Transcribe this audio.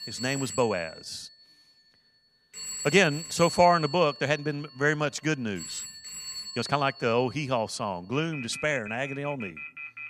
his name was boaz again so far in the book there hadn't been very much good news you know it's kind of like the old hee haw song gloom despair and agony on me.